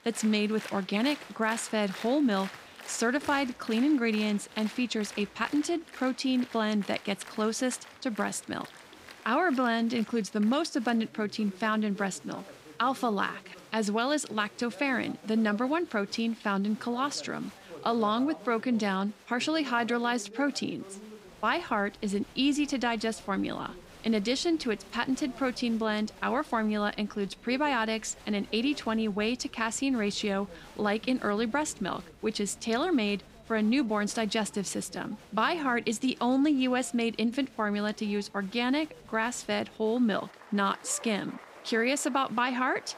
that's made with organic, grass fed whole milk, certified clean ingredients, and features a patented protein blend that gets closest to breast milk. Our blend includes the most abundant protein found in breast milk, alpha lac, as well as lactoferrin, the number one protein found in colostrum, along with broken down, partially hydrolyzed proteins. By Heart is an easy to digest formula. In addition to its patented protein blend, our formula includes prebiotics and an 80/20 whey to casein ratio, like in early breast milk, which is tailor-made for a newborn's digestive system. Byheart is the only U.S.-made infant formula to use organic, grass-fed whole milk, not skim. Curious about Byheart?